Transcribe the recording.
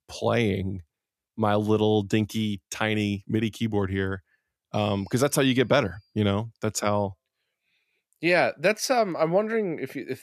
playing my little dinky tiny MIDI keyboard here, because um, that's how you get better. You know, that's how. Yeah, that's um I'm wondering if you, if